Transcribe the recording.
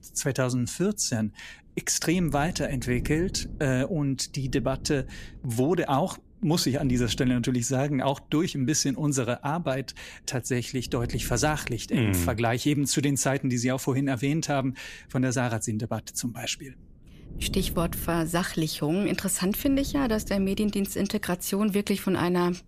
2014 extrem weiterentwickelt. Äh, und die Debatte wurde auch muss ich an dieser Stelle natürlich sagen, auch durch ein bisschen unsere Arbeit tatsächlich deutlich versachlicht im mhm. Vergleich eben zu den Zeiten, die Sie auch vorhin erwähnt haben, von der Sarazin-Debatte zum Beispiel. Stichwort Versachlichung. Interessant finde ich ja, dass der Mediendienst Integration wirklich von einer